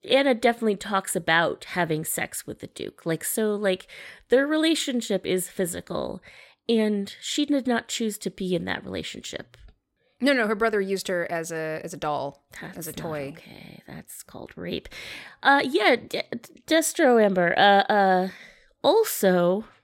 anna definitely talks about having sex with the duke like so like their relationship is physical and she did not choose to be in that relationship no no her brother used her as a as a doll that's as a toy okay that's called rape uh yeah D- D- destro amber uh uh also